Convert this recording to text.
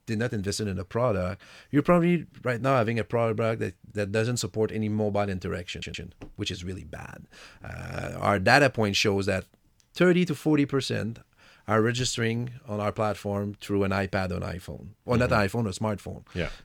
did not invest in a product you're probably right now having a product that, that doesn't support any mobile interaction which is really bad uh, our data point shows that 30 to 40 percent are registering on our platform through an iPad or an iPhone, or not an iPhone or smartphone? Yeah.